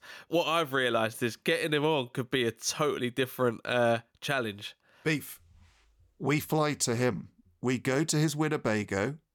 What I've realised is getting him on could be a totally different uh, challenge. Beef. We fly to him. We go to his Winnebago.